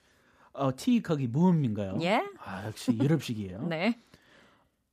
어, 튀익하기 무엇인가요? 예. 아 역시 유럽식이에요. 네.